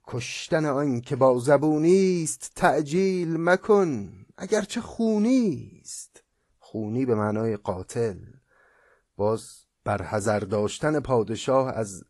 کشتن آن که با زبونیست تأجیل مکن اگرچه خونی خونی به معنای قاتل باز بر حذر داشتن پادشاه از